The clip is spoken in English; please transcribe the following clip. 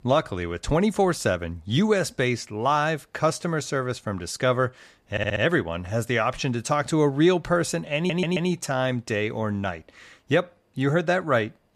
Luckily, with 24 7 US based live customer service from Discover, everyone has the option to talk to a real person anytime, day, or night. Yep, you heard that right